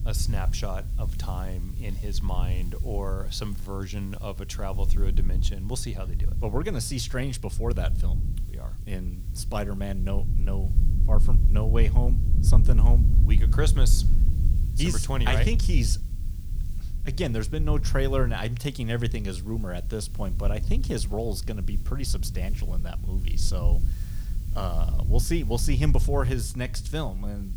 a snapshot of time in his mind or some version of a travel through a dimension we'll see how they do it but we're gonna see strange before that film we are in spider-man no no far from no way home something home week of christmas December he's 20 right? i think he's Again, there's been no trailer, and I'm taking everything as rumor at this point. But I think his role is going to be pretty substantial in that movie. So uh, we'll see. We'll see him before his next film, and